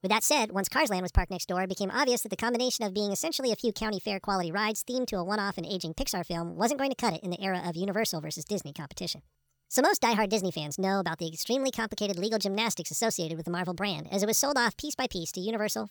with that said once carsland was parked next door it became obvious that the combination of being essentially a few county fair quality rides themed to a one-off and aging pixar film wasn't going to cut it in the era of universal vs. disney competition so most die-hard disney fans know about the extremely complicated legal gymnastics associated with the marvel brand as it was sold off piece by piece to universal